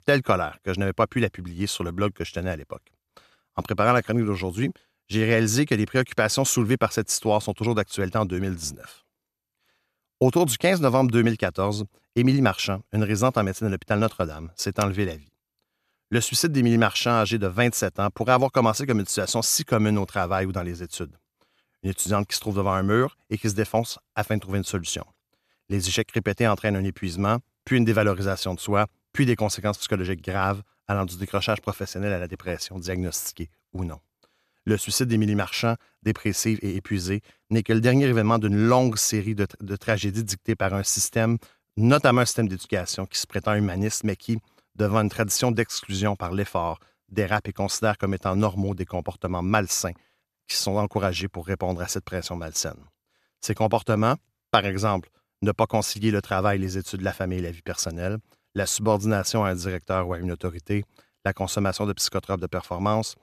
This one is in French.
telle colère que je n'avais pas pu la publier sur le blog que je tenais à l'époque. En préparant la chronique d'aujourd'hui, j'ai réalisé que les préoccupations soulevées par cette histoire sont toujours d'actualité en 2019. Autour du 15 novembre 2014, Émilie Marchand, une résidente en médecine à l'hôpital Notre-Dame, s'est enlevée la vie. Le suicide d'Émilie Marchand, âgée de 27 ans, pourrait avoir commencé comme une situation si commune au travail ou dans les études. Une étudiante qui se trouve devant un mur et qui se défonce afin de trouver une solution. Les échecs répétés entraînent un épuisement, puis une dévalorisation de soi, puis des conséquences psychologiques graves allant du décrochage professionnel à la dépression, diagnostiquée ou non. Le suicide d'Émilie Marchand, dépressive et épuisée, n'est que le dernier événement d'une longue série de, t- de tragédies dictées par un système, notamment un système d'éducation, qui se prétend humaniste, mais qui, devant une tradition d'exclusion par l'effort, dérape et considère comme étant normaux des comportements malsains qui sont encouragés pour répondre à cette pression malsaine. Ces comportements, par exemple, ne pas concilier le travail, les études, la famille et la vie personnelle, la subordination à un directeur ou à une autorité, la consommation de psychotropes de performance,